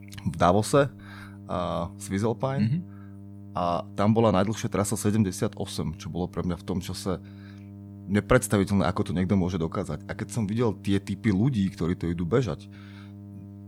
v Davose, a uh, mm-hmm. a tam bola najdlhšia trasa 78, čo bolo pre mňa v tom čase nepredstaviteľné, ako to niekto môže dokázať. A keď som videl tie typy ľudí, ktorí to idú bežať,